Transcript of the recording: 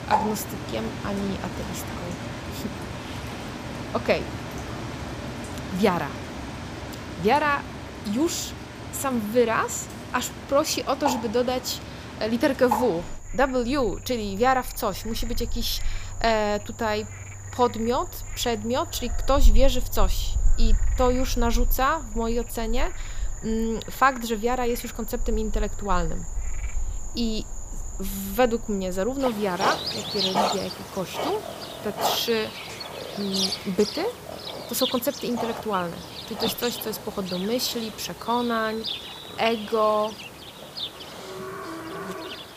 agnostykiem, ani ateistką. ok, wiara. Wiara już sam wyraz, aż prosi o to, żeby dodać literkę W. W, czyli wiara w coś. Musi być jakiś e, tutaj podmiot, przedmiot, czyli ktoś wierzy w coś. I to już narzuca w mojej ocenie fakt, że wiara jest już konceptem intelektualnym. I według mnie, zarówno wiara, jak i religia, jak i kościół, te trzy byty, to są koncepty intelektualne, czyli to jest coś, co jest pochodną myśli, przekonań, ego.